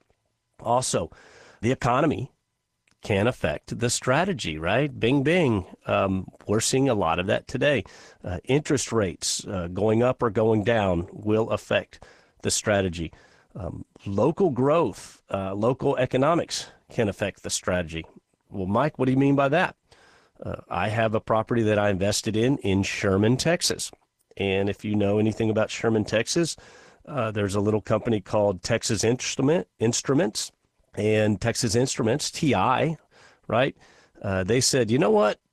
Also, the economy can affect the strategy, right? Bing, bing. Um, we're seeing a lot of that today. Uh, interest rates uh, going up or going down will affect the strategy. Um, local growth, uh, local economics can affect the strategy. well, mike, what do you mean by that? Uh, i have a property that i invested in in sherman, texas. and if you know anything about sherman, texas, uh, there's a little company called texas instrument instruments and texas instruments, ti, right? Uh, they said, you know what?